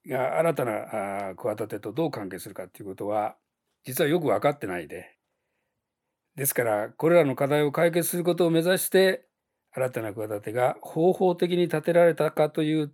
が新たな企てとどう関係するかということは実はよく分かってないでですからこれらの課題を解決することを目指して新たな立てが方法的に立てられたかという